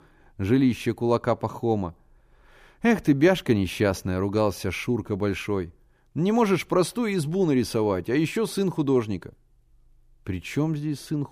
жилище кулака Пахома. «Эх ты, Бяшка несчастная!» — ругался Шурка Большой. «Не можешь простую избу нарисовать, а еще сын художника!» причем здесь сын